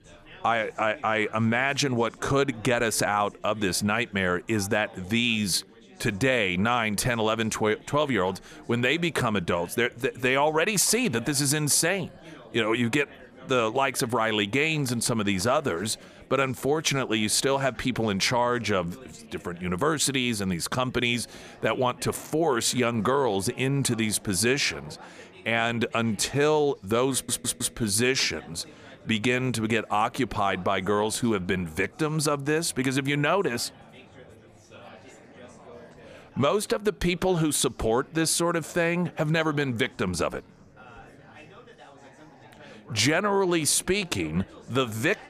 I, I, I imagine what could get us out of this nightmare is that these today, 9, 10, 11, 12, 12 year olds, when they become adults, they already see that this is insane. You know, you get the likes of Riley Gaines and some of these others, but unfortunately, you still have people in charge of different universities and these companies that want to force young girls into these positions. And until those positions, Begin to get occupied by girls who have been victims of this? Because if you notice, most of the people who support this sort of thing have never been victims of it. Generally speaking, the